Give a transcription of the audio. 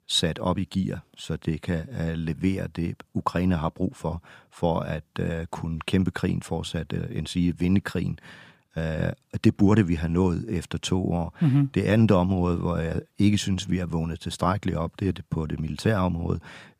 sat op i gear, så det kan øh, levere det, Ukraine har brug for, for at øh, kunne kæmpe krigen, fortsat, øh, end sige vinde krigen. Og uh, det burde vi have nået efter to år. Mm-hmm. Det andet område, hvor jeg ikke synes, vi har vågnet tilstrækkeligt op, det, er det på det militære område.